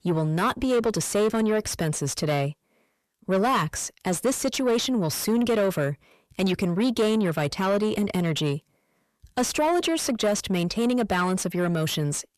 you will not be able to save on your expenses today. Relax, as this situation will soon get over, and you can regain your vitality and energy. Astrologers suggest maintaining a balance of your emotions